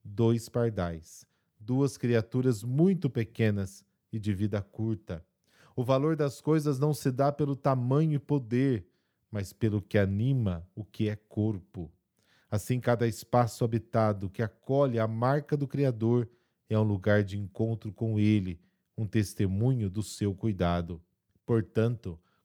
Dois pardais, duas criaturas muito pequenas e de vida curta. O valor das coisas não se dá pelo tamanho e poder, mas pelo que anima o que é corpo. Assim cada espaço habitado que acolhe a marca do Criador é um lugar de encontro com Ele, um testemunho do seu cuidado. Portanto,